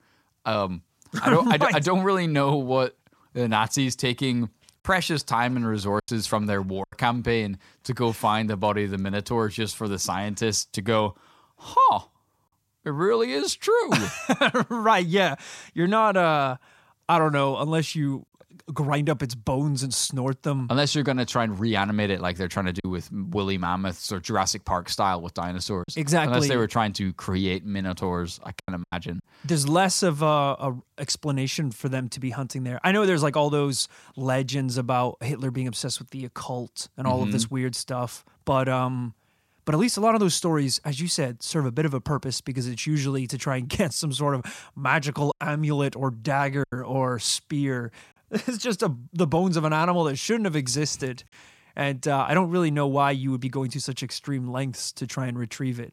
Um, I don't I right. I I don't really know what the Nazis taking precious time and resources from their war campaign to go find the body of the minotaur just for the scientists to go, huh. It really is true. right, yeah. You're not uh I don't know, unless you Grind up its bones and snort them. Unless you're going to try and reanimate it, like they're trying to do with woolly mammoths or Jurassic Park style with dinosaurs. Exactly. Unless they were trying to create minotaurs, I can't imagine. There's less of a, a explanation for them to be hunting there. I know there's like all those legends about Hitler being obsessed with the occult and all mm-hmm. of this weird stuff, but um, but at least a lot of those stories, as you said, serve a bit of a purpose because it's usually to try and get some sort of magical amulet or dagger or spear. It's just a, the bones of an animal that shouldn't have existed. and uh, I don't really know why you would be going to such extreme lengths to try and retrieve it.